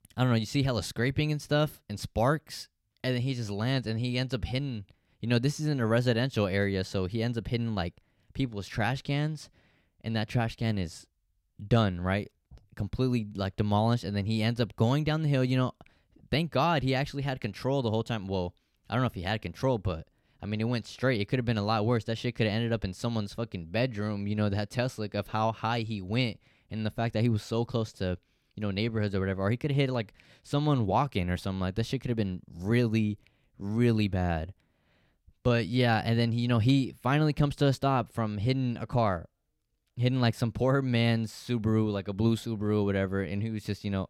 i don't know you see hella scraping and stuff and sparks and then he just lands and he ends up hitting you know this is in a residential area so he ends up hitting like people's trash cans and that trash can is done, right? Completely like demolished. And then he ends up going down the hill, you know. Thank God he actually had control the whole time. Well, I don't know if he had control, but I mean it went straight. It could have been a lot worse. That shit could have ended up in someone's fucking bedroom, you know, that Tesla like, of how high he went and the fact that he was so close to, you know, neighborhoods or whatever. Or he could've hit like someone walking or something like that shit could have been really, really bad. But yeah, and then, you know, he finally comes to a stop from hitting a car hitting, like, some poor man's Subaru, like, a blue Subaru or whatever, and he was just, you know,